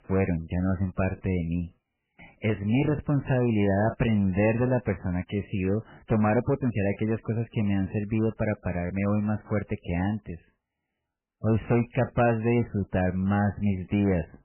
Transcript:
fueron, ya no hacen parte de mí. Es mi responsabilidad aprender de la persona que he sido, tomar o potenciar aquellas cosas que me han servido para pararme hoy más fuerte que antes. Hoy soy capaz de disfrutar más mis días.